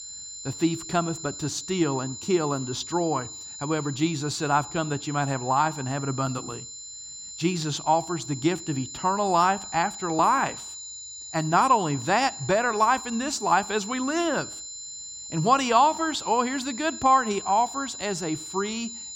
The thief cometh but to steal and kill and destroy. However, Jesus said, I've come that you might have life and have it abundantly. Jesus offers the gift of eternal life after life. And not only that, better life in this life as we live. And what he offers, oh, here's the good part. He offers as a free